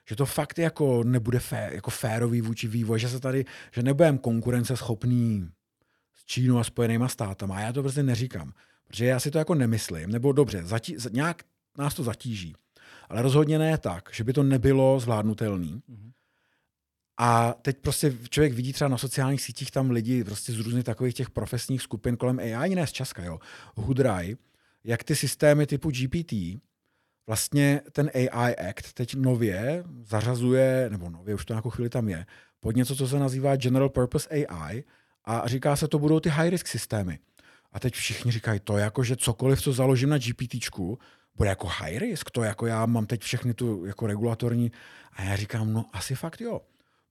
že to fakt jako nebude fér, jako férový vůči vývoj, že se tady, že nebudeme konkurenceschopný s Čínou a spojenýma státy. A já to prostě neříkám, protože já si to jako nemyslím. Nebo dobře, zatí, nějak nás to zatíží, ale rozhodně ne je tak, že by to nebylo zvládnutelný. Mm-hmm. A teď prostě člověk vidí třeba na sociálních sítích tam lidi prostě z různých takových těch profesních skupin kolem AI, já jiné z Česka, jo. Hudraj jak ty systémy typu GPT vlastně ten AI Act teď nově zařazuje, nebo nově, už to nějakou chvíli tam je, pod něco, co se nazývá General Purpose AI a říká se, to budou ty high-risk systémy. A teď všichni říkají, to je jako, že cokoliv, co založím na GPTčku, bude jako high risk, to je jako já mám teď všechny tu jako regulatorní. A já říkám, no asi fakt jo.